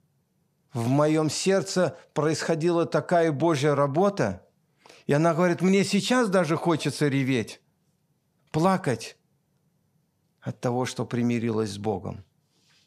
в моем сердце происходила такая Божья работа. И она говорит, мне сейчас даже хочется реветь, плакать от того, что примирилась с Богом.